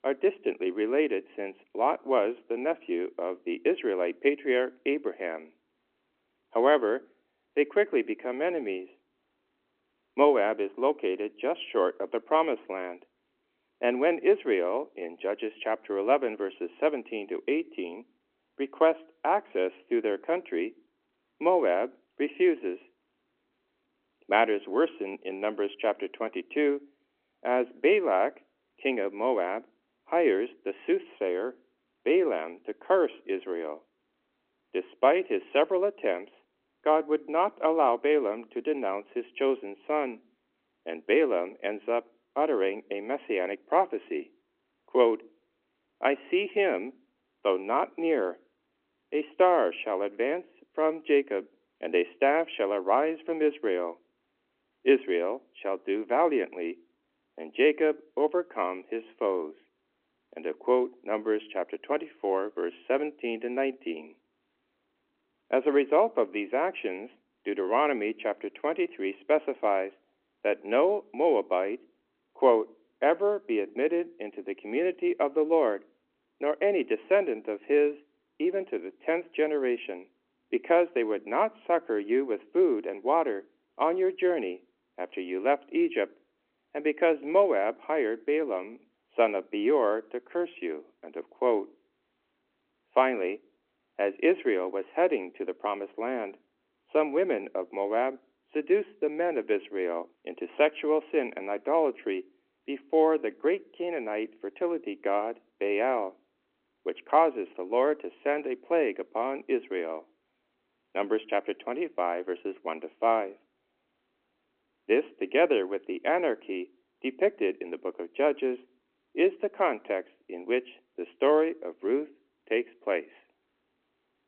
are distantly related since lot was the nephew of the israelite patriarch abraham however they quickly become enemies moab is located just short of the promised land and when israel in judges chapter 11 verses 17 to 18 requests access through their country moab refuses Matters worsen in Numbers chapter 22 as Balak, king of Moab, hires the soothsayer Balaam to curse Israel. Despite his several attempts, God would not allow Balaam to denounce his chosen son, and Balaam ends up uttering a messianic prophecy I see him, though not near. A star shall advance from Jacob, and a staff shall arise from Israel. Israel shall do valiantly, and Jacob overcome his foes. And of quote Numbers chapter 24, verse 17 to 19. As a result of these actions, Deuteronomy chapter 23 specifies that no Moabite, quote, ever be admitted into the community of the Lord, nor any descendant of his, even to the tenth generation, because they would not succor you with food and water on your journey after you left Egypt, and because Moab hired Balaam, son of Beor, to curse you, end of quote. Finally, as Israel was heading to the promised land, some women of Moab seduced the men of Israel into sexual sin and idolatry before the great Canaanite fertility god Baal, which causes the Lord to send a plague upon Israel. Numbers chapter 25 verses 1 to 5. This, together with the anarchy depicted in the book of Judges, is the context in which the story of Ruth takes place.